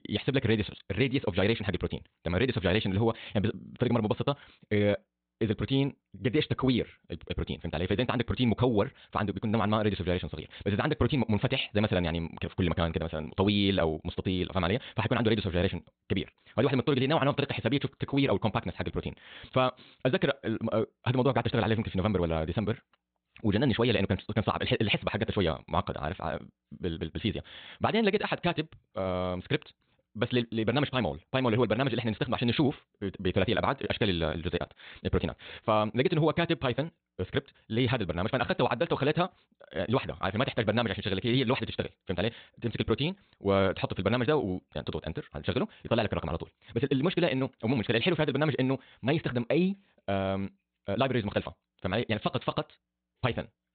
يحسب لك الراديوس الراديوس اوف حق البروتين تمام الراديوس اوف gyration اللي هو يعني بطريقه مره مبسطه اذا البروتين قديش تكوير البروتين فهمت علي فاذا انت عندك بروتين مكور فعنده بيكون نوعا ما ريديوس اوف جيريشن صغير بس اذا عندك بروتين م- منفتح زي مثلا يعني كده في كل مكان كده مثلا طويل او مستطيل فاهم علي فحيكون عنده ريديوس اوف جيريشن كبير وهذه واحده من الطرق اللي هي نوعا ما بطريقه حسابيه تشوف تكوير او الكومباكتنس حق البروتين فأذكر ال- هذا الموضوع قعدت اشتغل عليه يمكن في, في نوفمبر ولا ديسمبر وجنني شوية لأنه كان كان صعب الحسبة حقتها شوية معقدة عارف بالفيزياء بعدين لقيت أحد كاتب سكريبت بس لبرنامج باي مول باي مول اللي هو البرنامج اللي احنا نستخدمه عشان نشوف بثلاثية الأبعاد أشكال الجزيئات البروتينات فلقيت أنه هو كاتب بايثون سكريبت لهذا البرنامج فأنا أخذته وعدلته وخليتها يعني الوحدة عارف ما تحتاج برنامج عشان تشغلك هي هي لوحده تشتغل فهمت علي تمسك البروتين وتحطه في البرنامج ده ويعني تضغط انتر يعني تشغله يطلع لك الرقم على طول بس المشكله انه او مو مشكله الحلو في هذا البرنامج انه ما يستخدم اي آم... آم... آم... لايبيريز مختلفه فهمت علي يعني فقط فقط بايثون